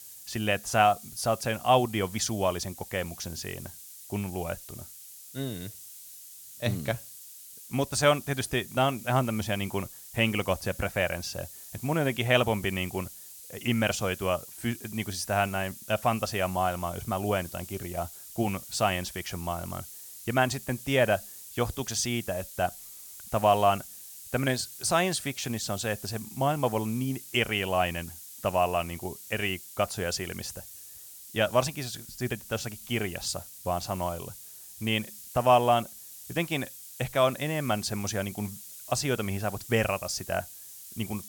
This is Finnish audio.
sille, että sä saat sen audiovisuaalisen kokemuksen siinä kuin luettuna. Mm. Ehkä. Mm. Mutta se on tietysti, nämä on ihan tämmöisiä niin henkilökohtaisia preferenssejä. Et mun on jotenkin helpompi. Niin kuin, immersoitua niin kuin siis tähän näin äh, maailmaan, jos mä luen jotain kirjaa, kuin science fiction-maailmaan. Ja mä en sitten tiedä, johtuuko se siitä, että tavallaan tämmöinen science fictionissa on se, että se maailma voi olla niin erilainen tavallaan niin kuin eri silmistä. Ja varsinkin jos siirrettiin kirjassa vaan sanoille, niin tavallaan jotenkin ehkä on enemmän semmoisia niin asioita, mihin sä voit verrata sitä. Niin kuin